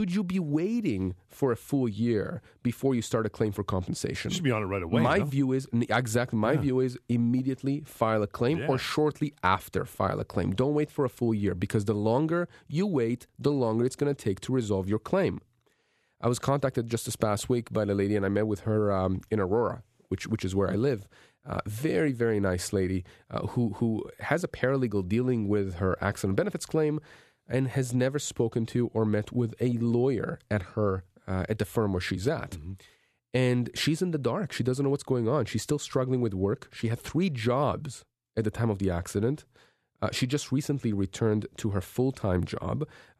you be waiting for a full year before you start a claim for compensation? You should be on it right away. My you know? view is exactly. My yeah. view is immediately file a claim yeah. or shortly after file a claim. Don't wait for a full year because the longer you wait, the longer it's going to take to resolve your claim. I was contacted just this past week by the lady, and I met with her um, in Aurora, which which is where I live uh, very, very nice lady uh, who who has a paralegal dealing with her accident benefits claim and has never spoken to or met with a lawyer at her uh, at the firm where she 's at mm-hmm. and she 's in the dark she doesn 't know what 's going on she 's still struggling with work, she had three jobs at the time of the accident. Uh, she just recently returned to her full time job,